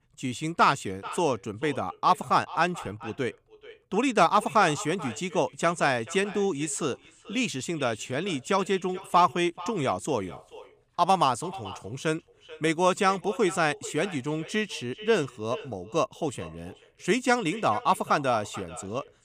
举行大选做准备的阿富汗安全部队。独立的阿富汗选举机构将在监督一次历史性的权力交接中发挥重要作用。奥巴马总统重申，美国将不会在选举中支持任何某个候选人。谁将领导阿富汗的选择